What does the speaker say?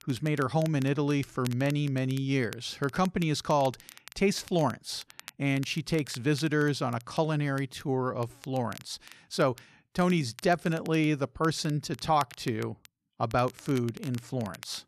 who's made her home in Italy for many, many years. Her company is called Taste Florence. And she takes visitors on a culinary tour of Florence. So, Tony's definitely the person to talk to about food in Florence.